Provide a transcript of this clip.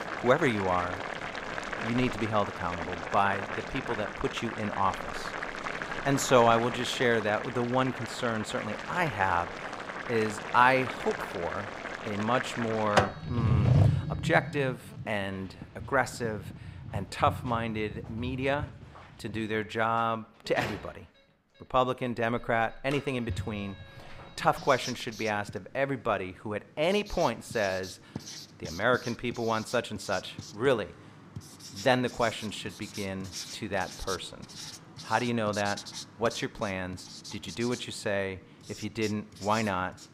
whoever you are, you need to be held accountable by the people that put you in office. And so I will just share that the one concern certainly I have is I hope for a much more hmm, objective and aggressive. And tough minded media to do their job to everybody, Republican, Democrat, anything in between. Tough questions should be asked of everybody who at any point says the American people want such and such, really. Then the question should begin to that person. How do you know that? What's your plans? Did you do what you say? If you didn't, why not?